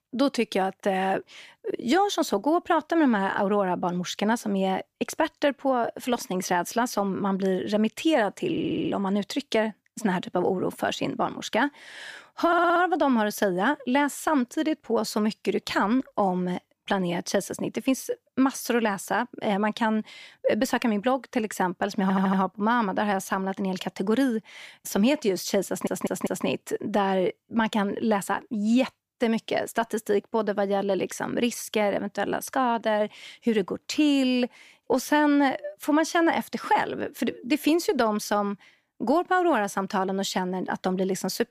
då tycker jag att, eh, gör som så, gå och prata med de här Aurora-barnmorskorna som är experter på förlossningsrädsla som man blir remitterad till om man uttrycker sån här typ av oro för sin barnmorska. Hör vad de har att säga. Läs samtidigt på så mycket du kan om planerat Det finns Massor att läsa. Man kan besöka min blogg, till exempel. som jag har på Mama. Där har jag samlat en hel kategori som heter just Chasesnitt, där Man kan läsa jättemycket statistik både vad gäller liksom risker, eventuella skador, hur det går till. Och Sen får man känna efter själv. För det finns ju de som går på Aurora-samtalen och känner att de blir liksom